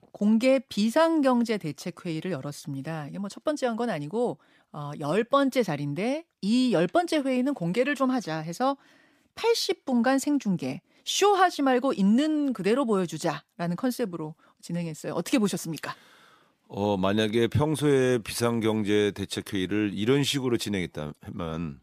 공개 비상 경제 대책 회의를 열었습니다. 이게 뭐첫 번째 한건 아니고 어, 열 번째 자리인데 이열 번째 회의는 공개를 좀 하자 해서 80분간 생중계, 쇼하지 말고 있는 그대로 보여주자라는 컨셉으로 진행했어요. 어떻게 보셨습니까? 어 만약에 평소에 비상 경제 대책 회의를 이런 식으로 진행했다면,